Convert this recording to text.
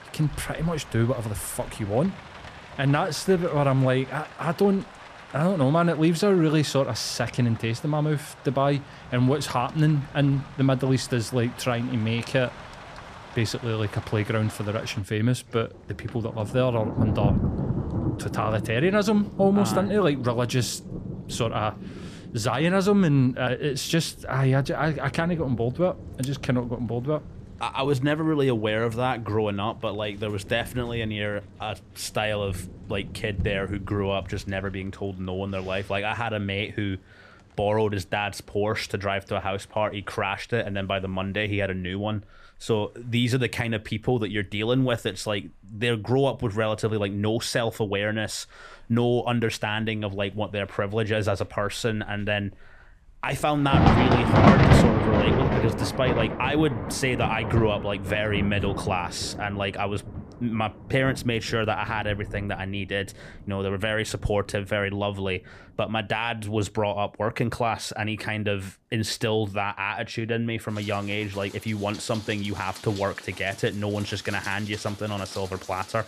you can pretty much do whatever the fuck you want. And that's the bit where I'm like, I, I don't I don't know, man. It leaves a really sort of sickening taste in my mouth, Dubai. And what's happening in the Middle East is like trying to make it basically like a playground for the rich and famous. But the people that live there are under totalitarianism almost, are uh, Like religious sort of Zionism. And uh, it's just I I kinda got on board with it. I just cannot get on board with it. I was never really aware of that growing up, but like there was definitely a near a style of like kid there who grew up just never being told no in their life. Like I had a mate who borrowed his dad's Porsche to drive to a house party, crashed it, and then by the Monday he had a new one. So these are the kind of people that you're dealing with. It's like they grow up with relatively like no self awareness, no understanding of like what their privilege is as a person, and then. I found that really hard to sort of relate with because, despite like, I would say that I grew up like very middle class, and like, I was my parents made sure that I had everything that I needed. You know, they were very supportive, very lovely. But my dad was brought up working class, and he kind of instilled that attitude in me from a young age. Like, if you want something, you have to work to get it. No one's just going to hand you something on a silver platter.